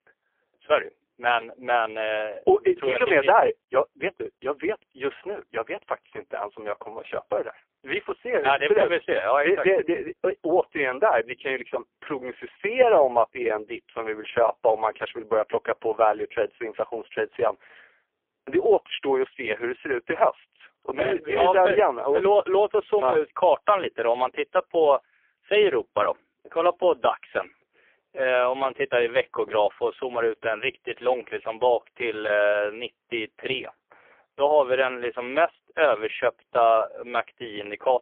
Så är det ju. Men... men och, eh, och till jag och med fin- där... Jag vet, du, jag vet just nu. Jag vet faktiskt inte ens om jag kommer att köpa det där. Vi får se hur det ser ut. Återigen, där, vi kan ju liksom prognostisera om att det är en dipp som vi vill köpa om man kanske vill börja plocka på value trades och inflationstrends igen. Det återstår ju att se hur det ser ut i höst. Och det, men, det, det är ja, det där för, igen. Och, förlåt, låt oss zooma ja. ut kartan lite. Då. Om man tittar på, tittar Säg Europa. Då. Kolla på DAXen om man tittar i veckograf och zoomar ut den riktigt långt, liksom bak till 93. Då har vi den liksom mest överköpta macd